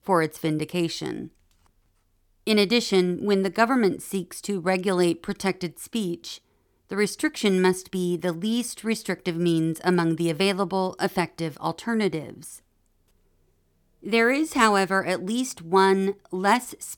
for its vindication. In addition, when the government seeks to regulate protected speech, the restriction must be the least restrictive means among the available effective alternatives. There is, however, at least one less